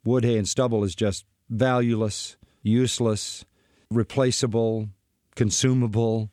Wood, hay, and stubble is just valueless, useless, replaceable, consumable.